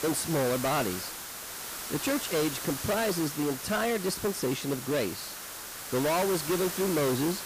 in smaller bodies. The church age comprises the entire dispensation of grace. The law was given through Moses,